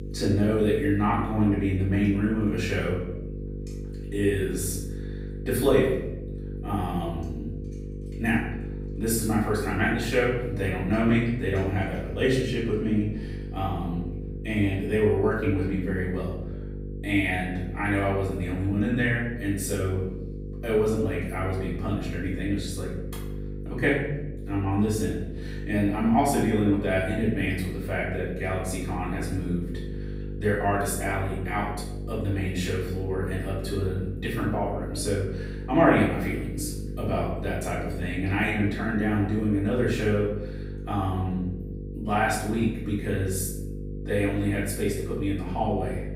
To know that you're not going to be in the main room of a show is deflating. Um, now, this is my first time at the show. They don't know me, they don't have that relationship with me, um, and they were working with me very well. And I know I wasn't the only one in there, and so it wasn't like I was being punished or anything. It was just like, okay, I'm on this end, and I'm also dealing with that in advance with the fact that GalaxyCon has moved their artist alley out of the main show floor and up to a different ballroom. So I'm already in my feelings about that type of thing, and I even turned down doing another show um, last week because they only had space to put me in the hallway